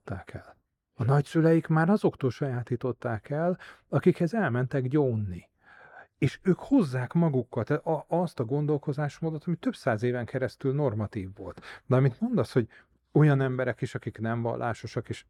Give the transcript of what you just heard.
el? A nagyszüleik már azoktól sajátították el, akikhez elmentek gyónni. És ők hozzák magukat azt a gondolkozásmódot, ami több száz éven keresztül normatív volt. De amit mondasz, hogy olyan emberek is, akik nem vallásosak, is.